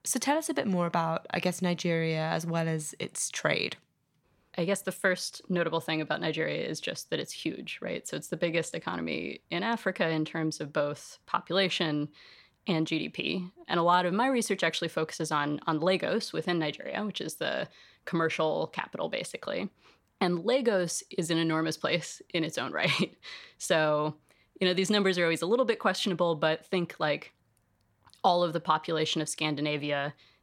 So, tell us a bit more about, I guess, Nigeria as well as its trade. I guess the first notable thing about Nigeria is just that it's huge, right? So it's the biggest economy in Africa in terms of both population and GDP. And a lot of my research actually focuses on, on Lagos within Nigeria, which is the commercial capital basically. And Lagos is an enormous place in its own right. so, you know, these numbers are always a little bit questionable, but think like all of the population of Scandinavia